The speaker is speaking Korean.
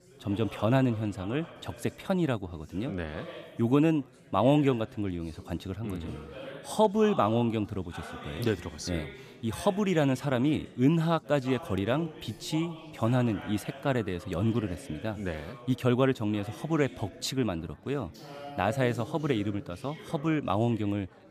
점점 변하는 현상을 적색 편이라고 하거든요. 네. 요거는 망원경 같은 걸 이용해서 관측을 한 음. 거죠. 허블 망원경 들어보셨을 거예요. 네, 들어봤어요. 네. 이 허블이라는 사람이 은하까지의 거리랑 빛이 변하는 이 색깔에 대해서 연구를 했습니다. 네. 이 결과를 정리해서 허블의 법칙을 만들었고요. 나사에서 허블의 이름을 따서 허블 망원경을